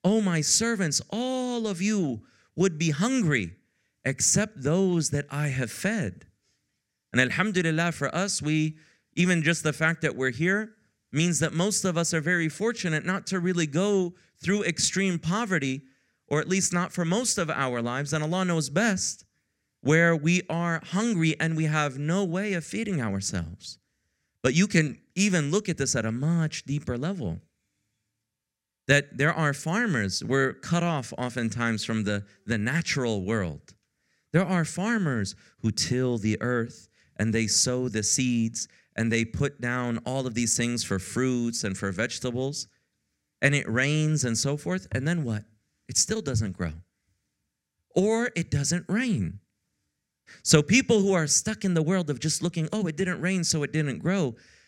oh my servants all of you would be hungry except those that i have fed and alhamdulillah for us we even just the fact that we're here means that most of us are very fortunate not to really go through extreme poverty, or at least not for most of our lives, and Allah knows best, where we are hungry and we have no way of feeding ourselves. But you can even look at this at a much deeper level. That there are farmers, we're cut off oftentimes from the, the natural world. There are farmers who till the earth and they sow the seeds and they put down all of these things for fruits and for vegetables. And it rains and so forth, and then what? It still doesn't grow. Or it doesn't rain. So, people who are stuck in the world of just looking, oh, it didn't rain, so it didn't grow,